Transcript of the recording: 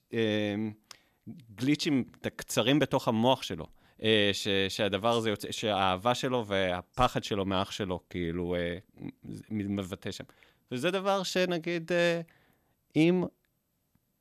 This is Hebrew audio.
דליצ'ים קצרים בתוך המוח שלו, ש, שהדבר הזה יוצא, שהאהבה שלו והפחד שלו מאח שלו, כאילו, מבטא שם. וזה דבר שנגיד, אם